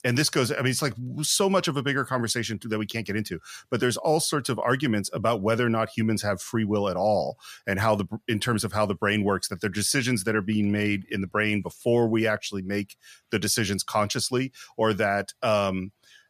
And this goes, I mean, it's like so much of a bigger conversation that we can't get into, but there's all sorts of arguments about whether or not humans have free will at all and how the, in terms of how the brain works, that there are decisions that are being made in the brain before we actually make the decisions consciously or that, um,